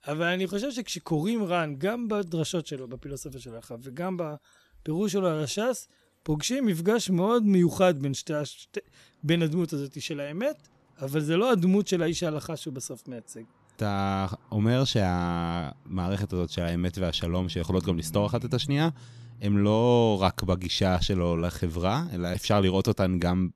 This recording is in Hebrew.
אבל אני חושב שכשקוראים רן, גם בדרשות שלו, בפילוסופיה שלך, וגם בפירוש שלו על הש"ס, פוגשים מפגש מאוד מיוחד בין, שתי, שתי, בין הדמות הזאת של האמת, אבל זה לא הדמות של האיש ההלכה שהוא בסוף מייצג. אתה אומר שהמערכת הזאת של האמת והשלום, שיכולות גם לסתור אחת את השנייה, הן לא רק בגישה שלו לחברה, אלא אפשר לראות אותן גם